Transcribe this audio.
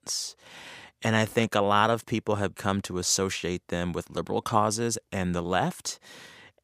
and i think a lot of people have come to associate them with liberal causes and the left